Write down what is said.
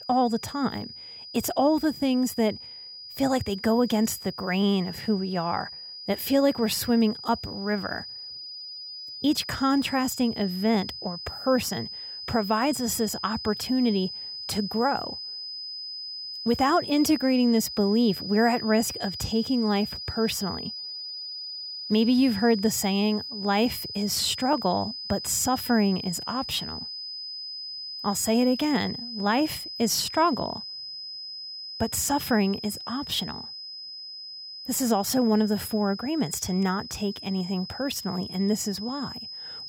all the time. It's all the things that feel like they go against the grain of who we are, that feel like we're swimming upriver. Each contrasting event or person provides us this opportunity to grow. Without integrating this belief, we're at risk of taking life personally. Maybe you've heard the saying life is struggle, but suffering is optional. I'll say it again life is struggle, but suffering is optional. This is also one of the four agreements to not take anything personally, and this is why.